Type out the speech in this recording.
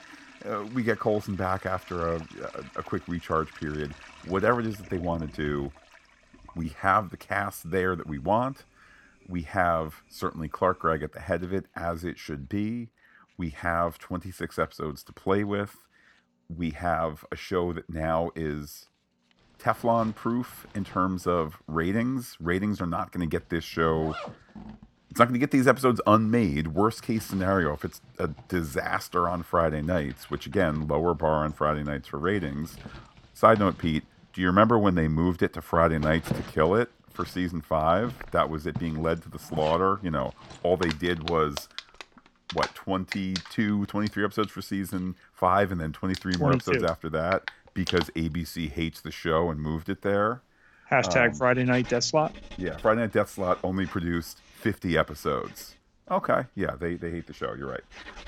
uh, we get Colson back after a, a quick recharge period. Whatever it is that they want to do, we have the cast there that we want. We have certainly Clark Gregg at the head of it, as it should be. We have 26 episodes to play with. We have a show that now is Teflon proof in terms of ratings. Ratings are not going to get this show. It's not going to get these episodes unmade. Worst case scenario, if it's a disaster on Friday nights, which again, lower bar on Friday nights for ratings. Side note, Pete, do you remember when they moved it to Friday nights to kill it for season five? That was it being led to the slaughter. You know, all they did was. What, 22 23 episodes for season five, and then 23 22. more episodes after that because ABC hates the show and moved it there. Hashtag um, Friday Night Death Slot. Yeah, Friday Night Death Slot only produced 50 episodes. Okay. Yeah, they, they hate the show. You're right.